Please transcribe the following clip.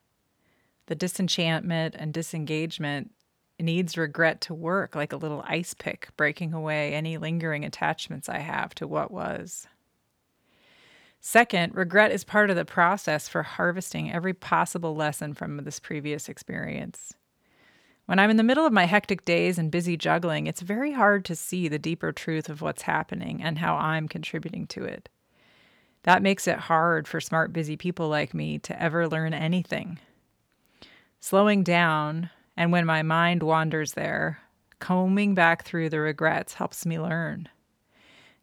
The disenchantment and disengagement needs regret to work like a little ice pick, breaking away any lingering attachments I have to what was. Second, regret is part of the process for harvesting every possible lesson from this previous experience. When I'm in the middle of my hectic days and busy juggling, it's very hard to see the deeper truth of what's happening and how I'm contributing to it. That makes it hard for smart, busy people like me to ever learn anything. Slowing down, and when my mind wanders there, combing back through the regrets helps me learn.